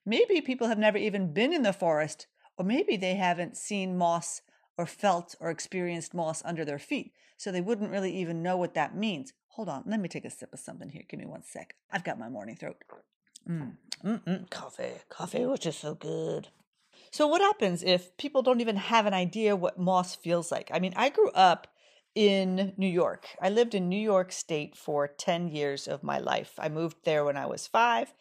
Maybe people have never even been in the forest, or maybe they haven't seen moss or felt or experienced moss under their feet so they wouldn't really even know what that means hold on let me take a sip of something here give me one sec i've got my morning throat mm. Mm-mm. coffee coffee which is so good so what happens if people don't even have an idea what moss feels like i mean i grew up in new york i lived in new york state for 10 years of my life i moved there when i was 5